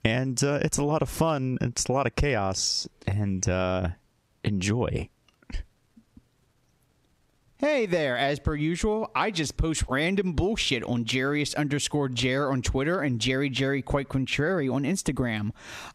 and uh, it's a lot of fun it's a lot of chaos and uh, enjoy hey there as per usual i just post random bullshit on Jerryus underscore jerry on twitter and jerry jerry quite contrary on instagram